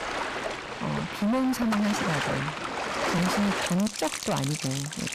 어, 비몽사몽 하시다가 정신이 번쩍도 아니고, 예,